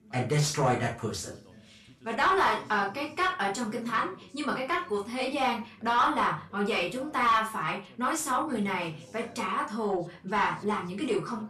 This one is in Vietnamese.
and destroy that person. Và đó là uh, cái cách ở trong kinh thánh, nhưng mà cái cách của thế gian đó là họ dạy chúng ta phải nói xấu người này, phải trả thù và làm những cái điều không